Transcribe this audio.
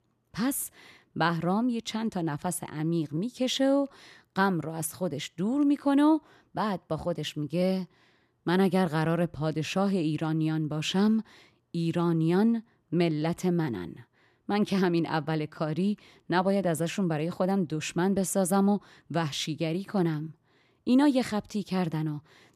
پس بهرام یه چند تا نفس عمیق میکشه و غم رو از خودش دور میکنه و بعد با خودش میگه من اگر قرار پادشاه ایرانیان باشم ایرانیان ملت منن. من که همین اول کاری نباید ازشون برای خودم دشمن بسازم و وحشیگری کنم اینا یه خبتی کردن و